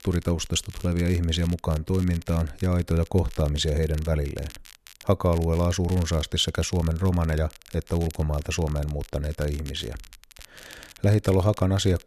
tulevia ihmisiä mukaan toimintaan ja aitoja kohtaamisia heidän välilleen. Haka-alueella asuu runsaasti sekä Suomen romaneja että ulkomailta Suomeen muuttaneita ihmisiä. Lähitalo